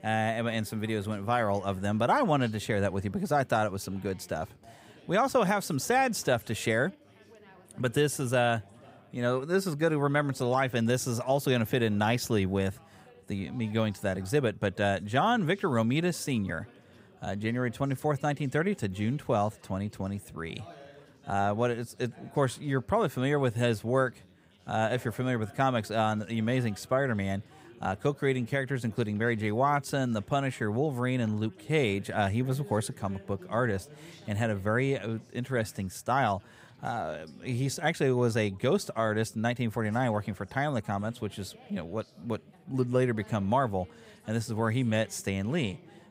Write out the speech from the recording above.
uh, and, and some videos went viral of them but i wanted to share that with you because i thought it was some good stuff we also have some sad stuff to share, but this is a, uh, you know, this is good remembrance of life, and this is also going to fit in nicely with the me going to that exhibit. But uh, John Victor Romita Sr., uh, January twenty fourth, nineteen thirty to June 12, twenty three. Uh, what it's, it, of course, you're probably familiar with his work. Uh, if you're familiar with the comics on uh, the Amazing Spider-Man, uh, co-creating characters including Mary J. Watson, the Punisher, Wolverine, and Luke Cage, uh, he was, of course, a comic book artist and had a very uh, interesting style. Uh, he actually was a ghost artist in 1949, working for Timely Comics, which is you know what what would later become Marvel, and this is where he met Stan Lee.